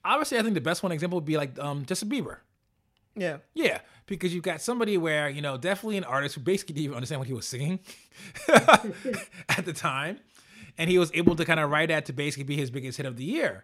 obviously I think the best one example would be like, um, Justin Bieber. Yeah. Yeah. Because you've got somebody where, you know, definitely an artist who basically didn't even understand what he was singing at the time. And he was able to kind of write that to basically be his biggest hit of the year.